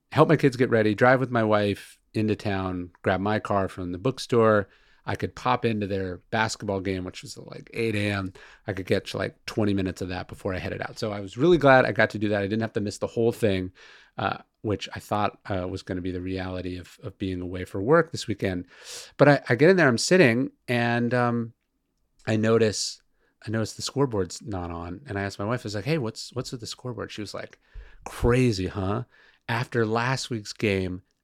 help my kids get ready, drive with my wife into town, grab my car from the bookstore. I could pop into their basketball game, which was like 8 a.m. I could catch like 20 minutes of that before I headed out. So I was really glad I got to do that. I didn't have to miss the whole thing, uh, which I thought uh, was going to be the reality of, of being away for work this weekend. But I, I get in there, I'm sitting, and um, I notice I notice the scoreboard's not on. And I asked my wife, I was like, "Hey, what's what's with the scoreboard?" She was like, "Crazy, huh? After last week's game,